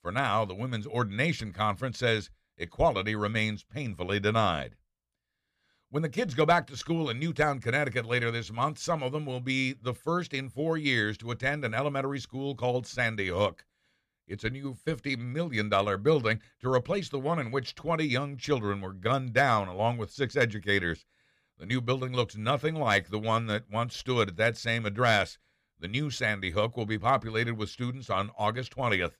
For now, the Women's Ordination Conference says equality remains painfully denied. When the kids go back to school in Newtown, Connecticut later this month, some of them will be the first in four years to attend an elementary school called Sandy Hook. It's a new $50 million building to replace the one in which 20 young children were gunned down along with six educators. The new building looks nothing like the one that once stood at that same address. The new Sandy Hook will be populated with students on August 20th.